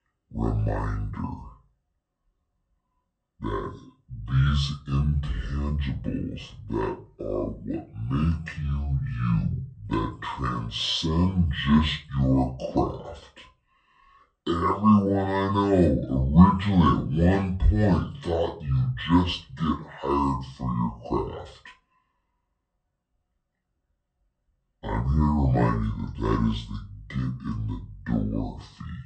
reminder. That these intangibles that are what make you you that transcend just your craft. Everyone I know originally at one point thought you just get hired for your craft. I'm here to remind you that that is the get in the door fee,